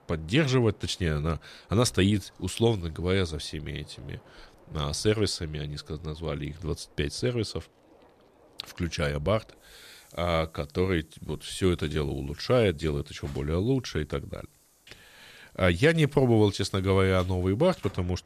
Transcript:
поддерживать, точнее, она, она стоит, условно говоря, за всеми этими сервисами, они сказ- назвали их 25 сервисов, включая BART, который вот все это дело улучшает, делает еще более лучше и так далее. Я не пробовал, честно говоря, новый «Бард», потому